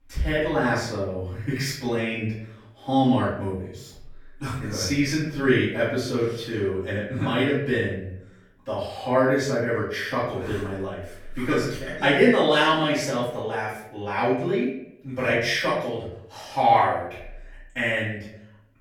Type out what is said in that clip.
Ted Lasso explained hallmark movies okay. in season three episode two and it might have been the hardest i've ever chuckled in my life because okay. i didn't allow myself to laugh loudly okay. but i chuckled hard and